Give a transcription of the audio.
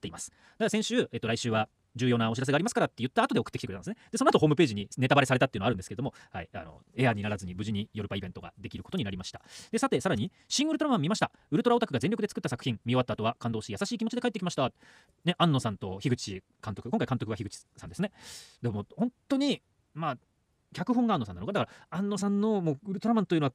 ています。だから先週、えー、と来週は重要なお知らせがありますからって言ったあとで送ってきてくれたんですね。でその後ホームページにネタバレされたっていうのはあるんですけれども。はいあのエアにならずに無事にヨルパイベントができることになりました。で、さて、さらにシングルトラマン見ました。ウルトラオタクが全力で作った作品、見終わった後は感動し、優しい気持ちで帰ってきましたね。庵野さんと樋口監督、今回、監督が樋口さんですね。でも,も、本当にまあ、脚本が庵野さんなのか。だから、庵野さんのもうウルトラマンというのは